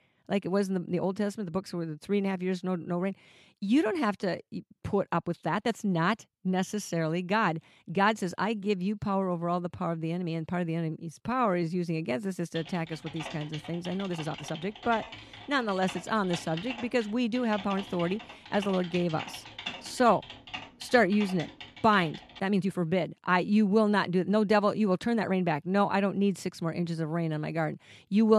like it was in the, the old testament the books were the three and a half years no, no rain you don't have to put up with that that's not necessarily God. God says I give you power over all the power of the enemy and part of the enemy's power is using against us is to attack us with these kinds of things. I know this is off the subject, but nonetheless it's on the subject because we do have power and authority as the Lord gave us. So, start using it. Bind. That means you forbid. I you will not do. It. No devil, you will turn that rain back. No, I don't need 6 more inches of rain on my garden. You